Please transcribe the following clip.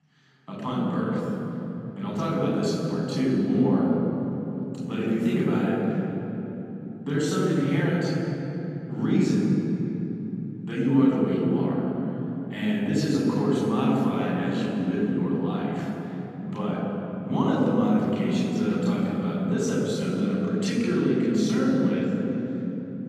upon birth, and I'll talk about this in part two more. But if you think about it, there's some inherent reason. That you are the way you are. And this is, of course, modified as you live your life. But one of the modifications that I'm talking about in this episode that I'm particularly concerned with